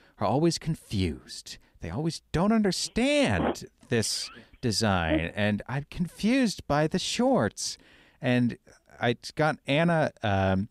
are always confused, they always don't understand. this design and I'm confused by the shorts. And I got Anna um,